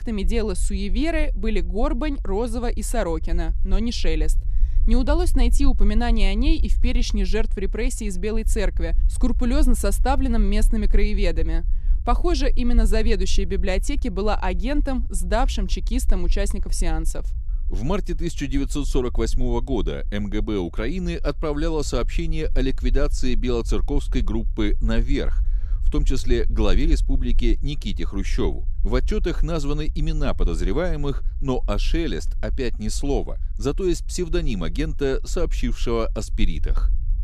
дела суеверы были Горбань, Розова и Сорокина, но не Шелест. Не удалось найти упоминания о ней и в перечне жертв репрессии из Белой Церкви, скрупулезно составленном местными краеведами. Похоже, именно заведующая библиотеки была агентом, сдавшим чекистам участников сеансов. В марте 1948 года МГБ Украины отправляло сообщение о ликвидации белоцерковской группы «Наверх», в том числе главе республики Никите Хрущеву. В отчетах названы имена подозреваемых, но о «Шелест» опять ни слова. Зато есть псевдоним агента, сообщившего о спиритах.